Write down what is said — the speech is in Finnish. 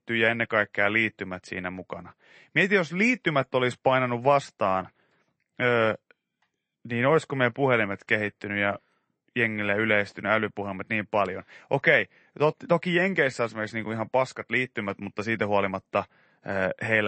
ja ennen kaikkea liittymät siinä mukana? Mieti, jos liittymät olisi painanut vastaan, niin olisiko meidän puhelimet kehittynyt ja jengille yleistynyt älypuhelimet niin paljon. Okei, to, toki jenkeissä on esimerkiksi niin kuin ihan paskat liittymät, mutta siitä huolimatta